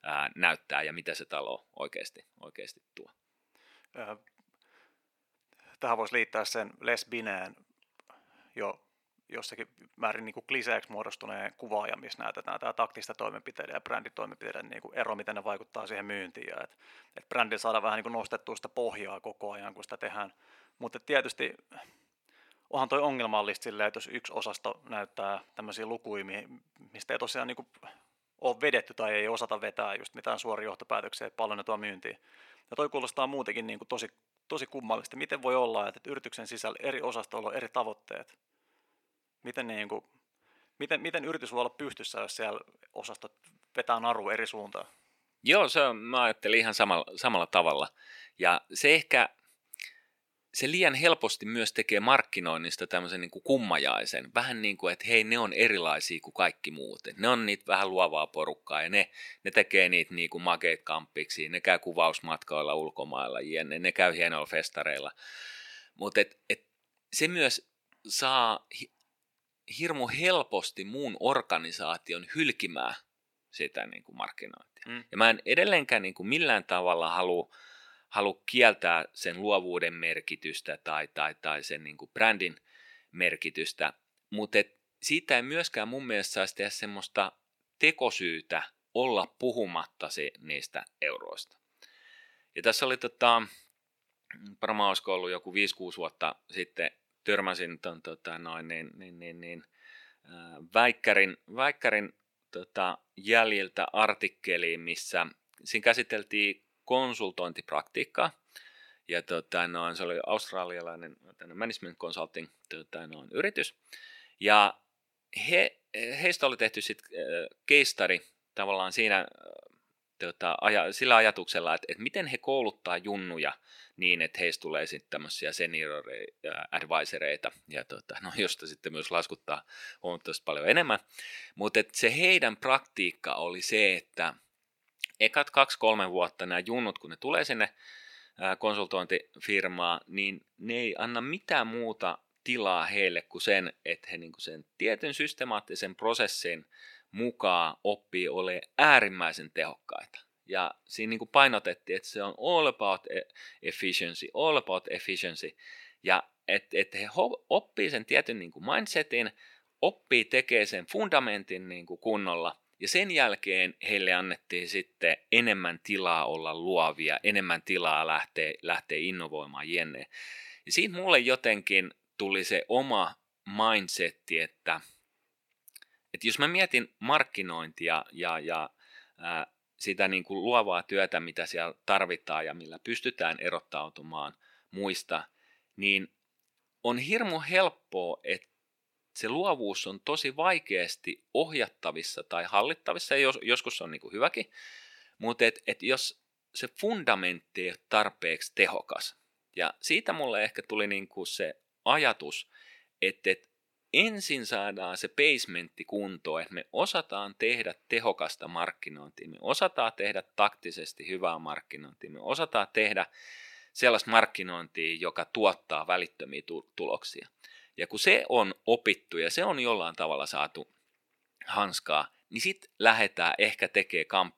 ää, näyttää ja mitä se talo oikeasti, oikeasti tuo. Tähän voisi liittää sen lesbineen jo jossakin määrin niin kuin kliseeksi muodostuneen kuvaaja, missä näytetään tämä taktista toimenpiteiden ja bränditoimenpiteiden niin kuin ero, miten ne vaikuttaa siihen myyntiin. Ja että et saada vähän niin nostettua sitä pohjaa koko ajan, kun sitä tehdään. Mutta tietysti onhan tuo ongelmallista silleen, että jos yksi osasto näyttää tämmöisiä lukuja, mistä ei tosiaan niin kuin ole vedetty tai ei osata vetää just mitään suoria johtopäätöksiä, paljon tuo myyntiin. Ja toi kuulostaa muutenkin niin kuin tosi Tosi kummallista. Miten voi olla, että yrityksen sisällä eri osastoilla on eri tavoitteet? Miten, ne joku, miten, miten yritys voi olla pystyssä, jos siellä osasta vetää naru eri suuntaan? Joo, se on, mä ajattelin ihan samalla, samalla tavalla. Ja Se ehkä se liian helposti myös tekee markkinoinnista tämmöisen niin kuin kummajaisen. Vähän niin kuin, että hei, ne on erilaisia kuin kaikki muut. Että ne on niitä vähän luovaa porukkaa ja ne, ne tekee niitä niin makeet kampiksi, ne käy kuvausmatkoilla ulkomailla ja ne, ne käy hienoilla festareilla. Mutta et, et se myös saa hirmu helposti muun organisaation hylkimää sitä niin kuin markkinointia. Mm. Ja mä en edelleenkään niin kuin millään tavalla halua halu kieltää sen luovuuden merkitystä tai, tai, tai sen niin kuin brändin merkitystä, mutta et siitä ei myöskään mun mielestä saisi tehdä semmoista tekosyytä olla puhumatta se niistä euroista. Ja tässä oli tota, varmaan ollut joku 5-6 vuotta sitten törmäsin ton, tota, jäljiltä artikkeliin, missä siinä käsiteltiin konsultointipraktiikkaa. Ja tuota noin, se oli australialainen management consulting tuota noin, yritys. Ja he, heistä oli tehty sitten keistari tavallaan siinä, tuota, aja, sillä ajatuksella, että et miten he kouluttaa junnuja niin, että heistä tulee sitten tämmöisiä senior advisereita, ja tuota, no, josta sitten myös laskuttaa huomattavasti paljon enemmän. Mutta se heidän praktiikka oli se, että ekat kaksi-kolme vuotta nämä junnut, kun ne tulee sinne konsultointifirmaan, niin ne ei anna mitään muuta tilaa heille kuin sen, että he niinku sen tietyn systemaattisen prosessin mukaan oppii ole äärimmäisen tehokkaita. Ja siinä niin kuin painotettiin, että se on all about e- efficiency, all about efficiency. Ja että et he ho- oppii sen tietyn niin kuin mindsetin, oppii tekee sen fundamentin niin kuin kunnolla, ja sen jälkeen heille annettiin sitten enemmän tilaa olla luovia, enemmän tilaa lähteä, lähteä innovoimaan jenne. Ja siinä mulle jotenkin tuli se oma mindsetti, että, että jos mä mietin markkinointia ja, ja äh, sitä niin kuin luovaa työtä, mitä siellä tarvitaan ja millä pystytään erottautumaan muista, niin on hirmu helppoa, että se luovuus on tosi vaikeasti ohjattavissa tai hallittavissa, joskus se on niin kuin hyväkin, mutta että jos se fundamentti ei ole tarpeeksi tehokas, ja siitä mulle ehkä tuli niin kuin se ajatus, että Ensin saadaan se basementti kuntoon, että me osataan tehdä tehokasta markkinointia, me osataan tehdä taktisesti hyvää markkinointia, me osataan tehdä sellaista markkinointia, joka tuottaa välittömiä tuloksia. Ja kun se on opittu ja se on jollain tavalla saatu hanskaa, niin sitten lähdetään ehkä tekemään